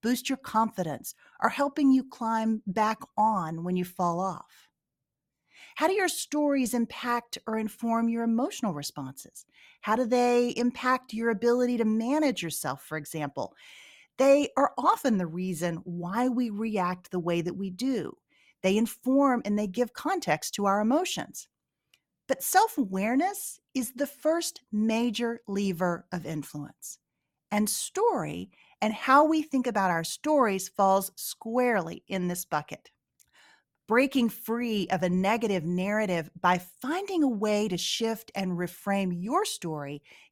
boost your confidence, or helping you climb back on when you fall off? How do your stories impact or inform your emotional responses? How do they impact your ability to manage yourself, for example? They are often the reason why we react the way that we do. They inform and they give context to our emotions. But self awareness is the first major lever of influence. And story and how we think about our stories falls squarely in this bucket. Breaking free of a negative narrative by finding a way to shift and reframe your story